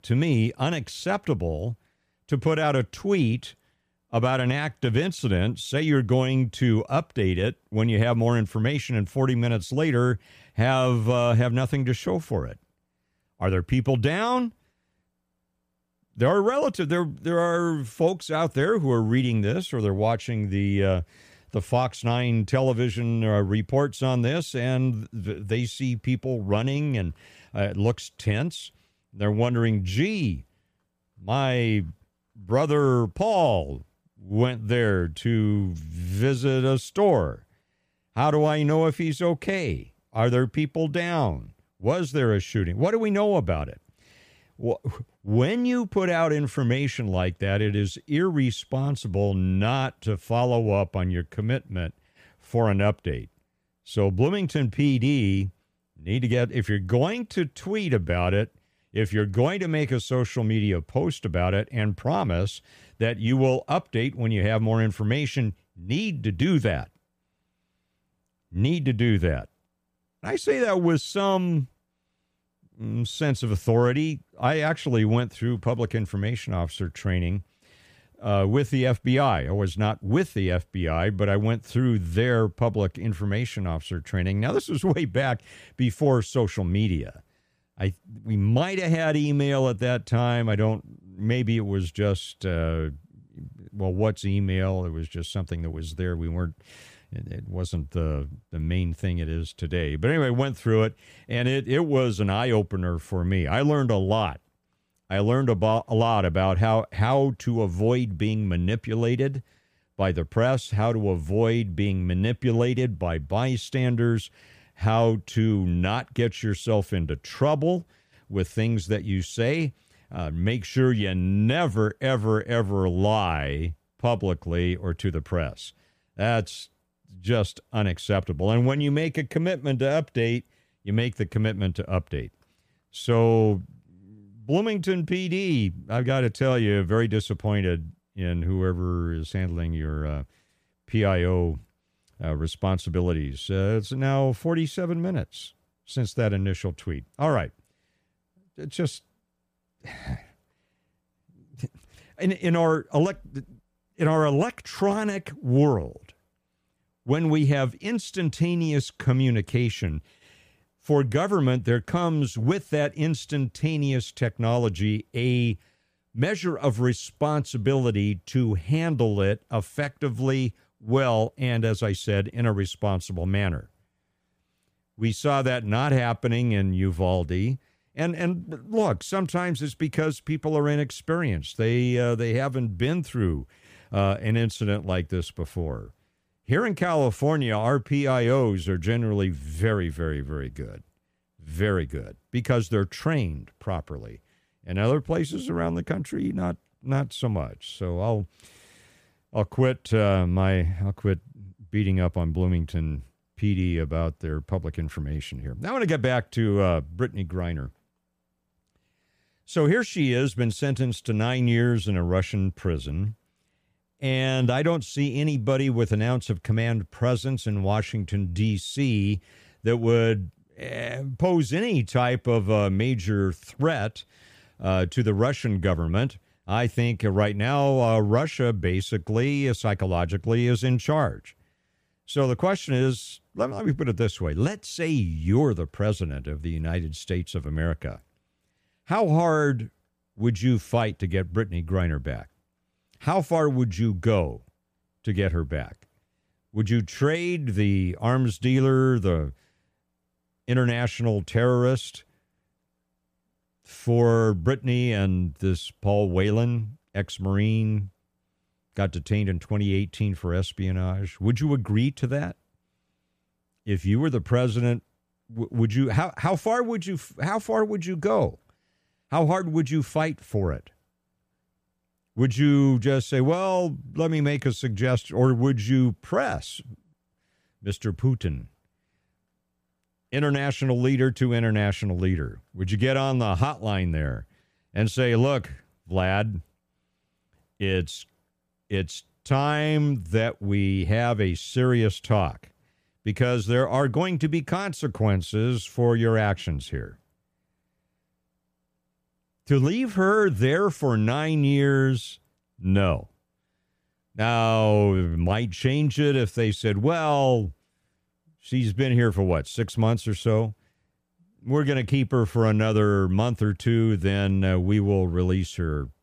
to me, unacceptable to put out a tweet about an active incident. Say you're going to update it when you have more information, and 40 minutes later, have uh, have nothing to show for it. Are there people down? There are relative. There there are folks out there who are reading this or they're watching the. Uh, the Fox 9 television uh, reports on this, and th- they see people running, and uh, it looks tense. They're wondering, gee, my brother Paul went there to visit a store. How do I know if he's okay? Are there people down? Was there a shooting? What do we know about it? When you put out information like that, it is irresponsible not to follow up on your commitment for an update. So, Bloomington PD need to get, if you're going to tweet about it, if you're going to make a social media post about it and promise that you will update when you have more information, need to do that. Need to do that. I say that with some. Sense of authority. I actually went through public information officer training uh, with the FBI. I was not with the FBI, but I went through their public information officer training. Now, this was way back before social media. I we might have had email at that time. I don't. Maybe it was just. Uh, well, what's email? It was just something that was there. We weren't. It wasn't the, the main thing it is today. But anyway, I went through it and it, it was an eye opener for me. I learned a lot. I learned about, a lot about how, how to avoid being manipulated by the press, how to avoid being manipulated by bystanders, how to not get yourself into trouble with things that you say. Uh, make sure you never, ever, ever lie publicly or to the press. That's just unacceptable and when you make a commitment to update you make the commitment to update. So Bloomington PD I've got to tell you very disappointed in whoever is handling your uh, PIO uh, responsibilities. Uh, it's now 47 minutes since that initial tweet. All right it's just in, in our elect in our electronic world, when we have instantaneous communication for government, there comes with that instantaneous technology a measure of responsibility to handle it effectively, well, and as I said, in a responsible manner. We saw that not happening in Uvalde. And, and look, sometimes it's because people are inexperienced, they, uh, they haven't been through uh, an incident like this before. Here in California, RPIOs are generally very, very, very good. Very good. Because they're trained properly. In other places around the country, not, not so much. So I'll, I'll, quit, uh, my, I'll quit beating up on Bloomington PD about their public information here. Now I want to get back to uh, Brittany Greiner. So here she is, been sentenced to nine years in a Russian prison. And I don't see anybody with an ounce of command presence in Washington, D.C., that would pose any type of a major threat uh, to the Russian government. I think right now, uh, Russia basically, uh, psychologically, is in charge. So the question is let me, let me put it this way let's say you're the president of the United States of America. How hard would you fight to get Brittany Greiner back? how far would you go to get her back? would you trade the arms dealer, the international terrorist, for brittany and this paul whalen, ex-marine, got detained in 2018 for espionage? would you agree to that? if you were the president, would you, how, how, far would you, how far would you go? how hard would you fight for it? Would you just say, well, let me make a suggestion? Or would you press Mr. Putin, international leader to international leader? Would you get on the hotline there and say, look, Vlad, it's, it's time that we have a serious talk because there are going to be consequences for your actions here? to leave her there for 9 years? No. Now, it might change it if they said, "Well, she's been here for what? 6 months or so. We're going to keep her for another month or two, then uh, we will release her."